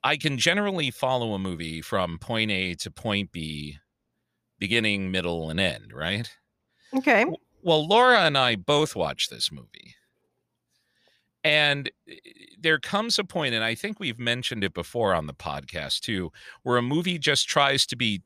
i can generally follow a movie from point a to point b beginning middle and end right okay well laura and i both watched this movie and there comes a point, and I think we've mentioned it before on the podcast, too, where a movie just tries to be